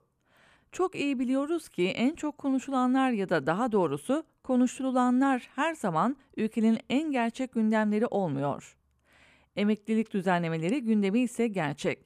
Çok iyi biliyoruz ki en çok konuşulanlar ya da daha doğrusu konuşululanlar her zaman ülkenin en gerçek gündemleri olmuyor. Emeklilik düzenlemeleri gündemi ise gerçek.